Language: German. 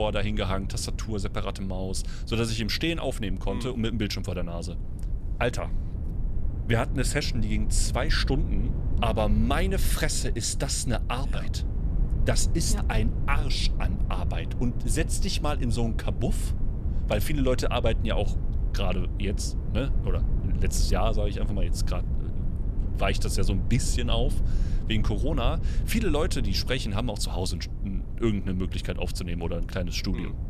dahingehangen, Tastatur, separate Maus, sodass ich im Stehen aufnehmen konnte mhm. und mit dem Bildschirm vor der Nase. Alter. Wir hatten eine Session, die ging zwei Stunden. Mhm. Aber meine Fresse, ist das eine Arbeit! Ja das ist ja. ein arsch an arbeit und setz dich mal in so einen kabuff weil viele leute arbeiten ja auch gerade jetzt ne oder letztes jahr sage ich einfach mal jetzt gerade weicht das ja so ein bisschen auf wegen corona viele leute die sprechen haben auch zu hause in, in, irgendeine möglichkeit aufzunehmen oder ein kleines studio